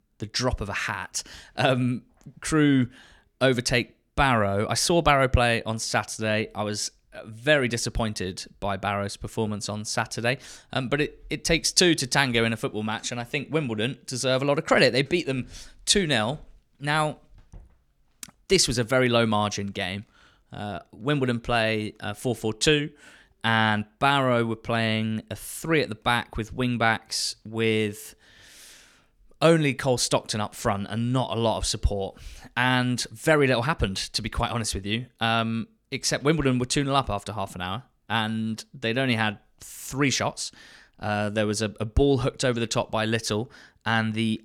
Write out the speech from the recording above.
the drop of a hat. Um, crew overtake Barrow. I saw Barrow play on Saturday. I was very disappointed by barrow's performance on saturday. Um, but it, it takes two to tango in a football match, and i think wimbledon deserve a lot of credit. they beat them 2-0. now, this was a very low margin game. Uh, wimbledon play uh, 4-4-2, and barrow were playing a three at the back with wingbacks, with only cole stockton up front and not a lot of support. and very little happened, to be quite honest with you. Um, Except Wimbledon would tune up after half an hour and they'd only had three shots. Uh, there was a, a ball hooked over the top by Little and the